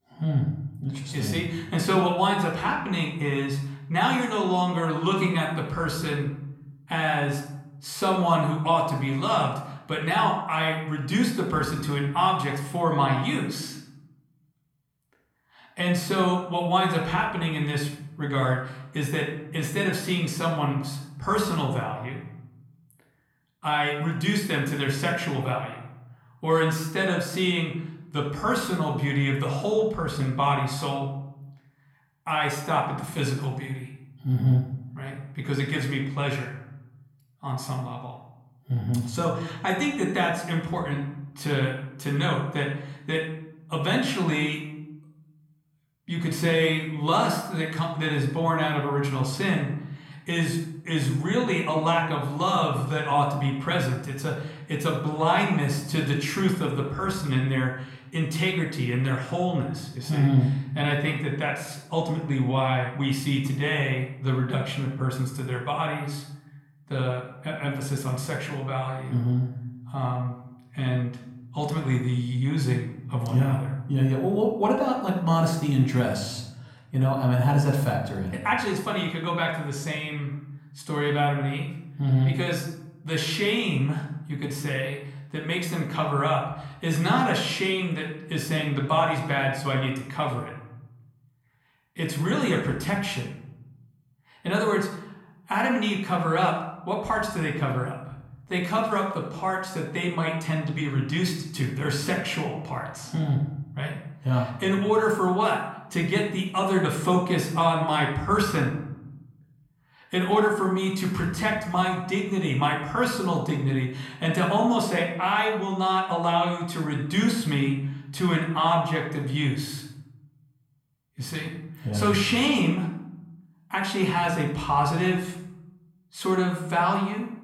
Hmm. Interesting. You see, and so what winds up happening is now you're no longer looking at the person as someone who ought to be loved, but now I reduce the person to an object for my use and so what winds up happening in this regard is that instead of seeing someone's personal value i reduce them to their sexual value or instead of seeing the personal beauty of the whole person body soul i stop at the physical beauty mm-hmm. right because it gives me pleasure on some level mm-hmm. so i think that that's important to, to note that that eventually you could say lust that co- that is born out of original sin, is is really a lack of love that ought to be present. It's a it's a blindness to the truth of the person and in their integrity and in their wholeness. You see, mm-hmm. and I think that that's ultimately why we see today the reduction of persons to their bodies, the em- emphasis on sexual value, mm-hmm. um, and. Ultimately, the using of one yeah. another. Yeah, yeah. Well, what about like modesty and dress? You know, I mean, how does that factor in? Actually, it's funny. You could go back to the same story of Adam and Eve, mm-hmm. because the shame you could say that makes them cover up is not a shame that is saying the body's bad, so I need to cover it. It's really a protection. In other words, Adam and Eve cover up. What parts do they cover up? They cover up the parts that they might tend to be reduced to, their sexual parts, hmm. right? Yeah. In order for what? To get the other to focus on my person. In order for me to protect my dignity, my personal dignity, and to almost say, I will not allow you to reduce me to an object of use. You see? Yeah. So shame actually has a positive sort of value.